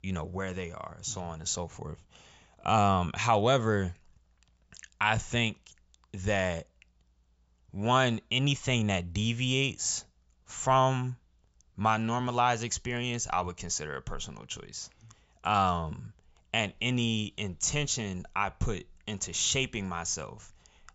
you know where they are so on and so forth um however i think that one anything that deviates from my normalized experience, I would consider a personal choice. Um, and any intention I put into shaping myself,